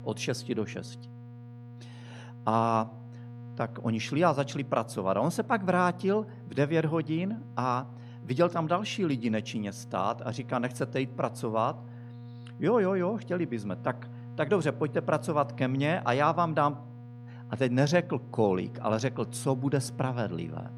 od 6 do 6. A tak oni šli a začali pracovat. A on se pak vrátil v 9 hodin a viděl tam další lidi nečinně stát a říká, nechcete jít pracovat? Jo, jo, jo, chtěli bychom. Tak, tak dobře, pojďte pracovat ke mně a já vám dám... A teď neřekl kolik, ale řekl, co bude spravedlivé.